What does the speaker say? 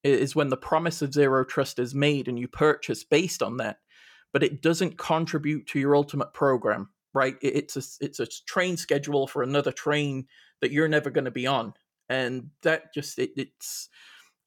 is when the promise of zero trust is made and you purchase based on that, but it doesn't contribute to your ultimate program. Right? It's a, it's a train schedule for another train that you're never going to be on, and that just it, it's